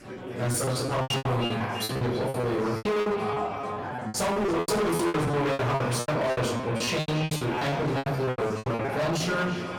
as such the publisher doing a studio portfolio review some will some of the studios will remain 100% while others will change through equity method or joint venture